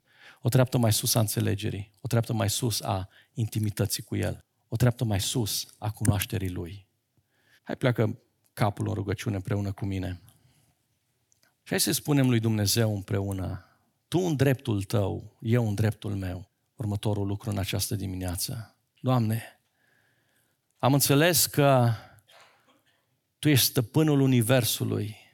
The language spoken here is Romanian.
O treaptă mai sus a înțelegerii, o treaptă mai sus a intimității cu El, o treaptă mai sus a cunoașterii Lui. Hai pleacă capul în rugăciune împreună cu mine și hai să spunem Lui Dumnezeu împreună, Tu un dreptul Tău, eu un dreptul meu, următorul lucru în această dimineață. Doamne, am înțeles că Tu ești stăpânul Universului,